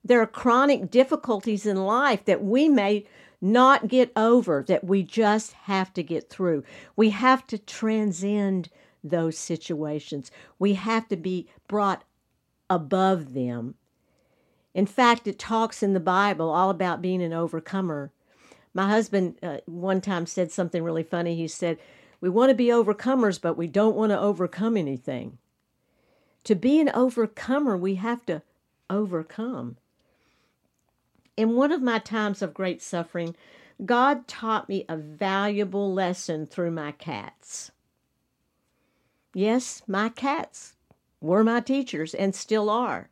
There are chronic difficulties in life that we may not get over that we just have to get through We have to transcend those situations. We have to be brought above them. In fact, it talks in the Bible all about being an overcomer. My husband uh, one time said something really funny. He said, We want to be overcomers, but we don't want to overcome anything. To be an overcomer, we have to overcome. In one of my times of great suffering, God taught me a valuable lesson through my cats. Yes, my cats were my teachers and still are.